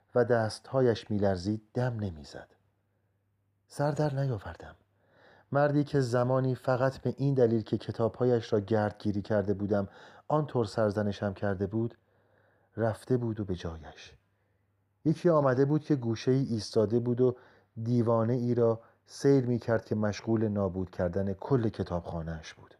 و دستهایش میلرزی دم نمیزد سر در نیاوردم مردی که زمانی فقط به این دلیل که کتابهایش را گردگیری کرده بودم آنطور سرزنشم کرده بود رفته بود و به جایش یکی آمده بود که گوشه ای ایستاده بود و دیوانه ای را سیر می کرد که مشغول نابود کردن کل کتاب خانهش بود